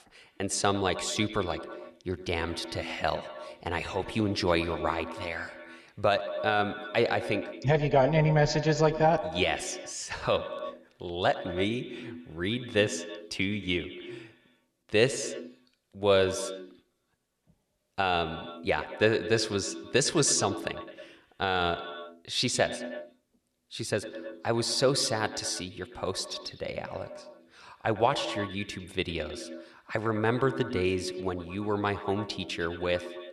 and some like super like you're damned to hell and I hope you enjoy your ride there. But um I, I think have you gotten any messages like that? Yes. So let me read this to you. This was um yeah th- this was this was something. Uh she says. She says, "I was so sad to see your post today, Alex. I watched your YouTube videos. I remember the days when you were my home teacher with